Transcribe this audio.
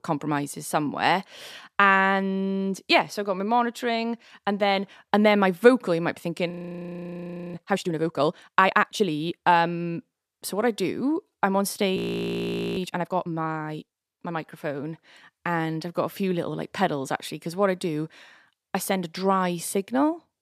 compromises somewhere. And yeah, so I've got my monitoring and then and then my vocal. You might be thinking, how's she doing a vocal? I actually um so what I do, I'm on stage and I've got my my microphone and I've got a few little like pedals actually, because what I do, I send a dry signal